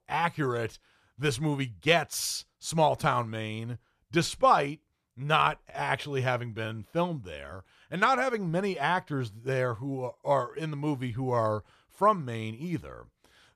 accurate this movie gets small town Maine, despite. Not actually having been filmed there, and not having many actors there who are in the movie who are from Maine either.